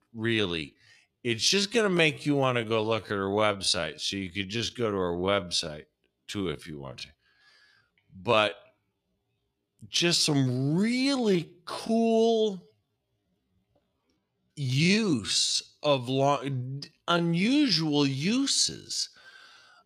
really, it's just going to make you want to go look at her website. So you could just go to her website too if you want to. But just some really cool use of long, unusual uses